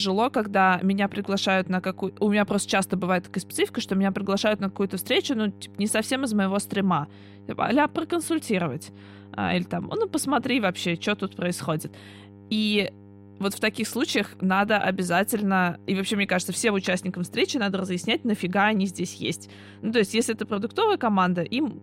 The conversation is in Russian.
когда меня приглашают на какую-то... У меня просто часто бывает такая специфика, что меня приглашают на какую-то встречу, но ну, типа, не совсем из моего стрима. Типа, а-ля проконсультировать. А, или там, ну, посмотри вообще, что тут происходит. И... Вот в таких случаях надо обязательно, и вообще, мне кажется, всем участникам встречи надо разъяснять, нафига они здесь есть. Ну, то есть, если это продуктовая команда, им,